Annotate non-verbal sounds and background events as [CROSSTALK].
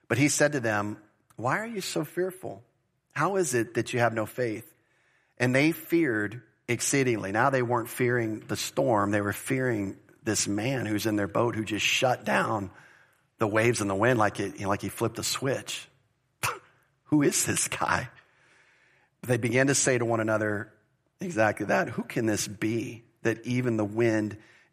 But he said to them, Why are you so fearful? How is it that you have no faith? And they feared exceedingly. Now they weren't fearing the storm, they were fearing this man who's in their boat who just shut down. The waves and the wind like it, you know, like he flipped a switch. [LAUGHS] Who is this guy? But they began to say to one another exactly that. Who can this be that even the wind